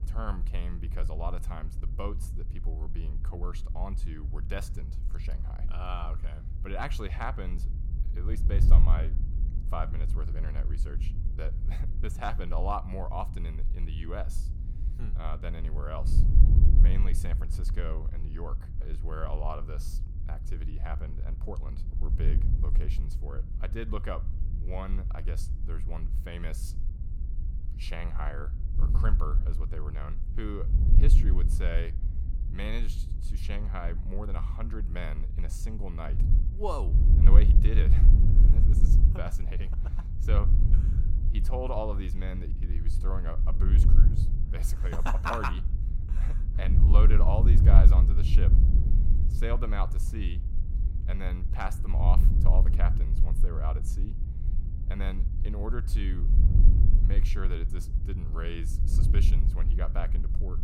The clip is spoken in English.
term came because a lot of times the boats that people were being coerced onto were destined for Shanghai. Ah, uh, okay. But it actually happened, at least based on my five minutes worth of internet research, that this happened a lot more often in in the U.S. Hmm. Uh, than anywhere else. Mainly San Francisco and New York is where a lot of this. Activity happened, and Portland were big locations for it. I did look up one. I guess there's one famous Shanghai or crimper, as what they were known. Who history would say managed to Shanghai more than a hundred men in a single night. Whoa! And the way he did it, and this, this is fascinating. so he told all of these men that he, that he was throwing a, a booze cruise, basically a, a party, and loaded all these guys onto the ship sailed them out to sea and then passed them off to all the captains once they were out at sea and then in order to make sure that it just didn't raise suspicions when he got back into port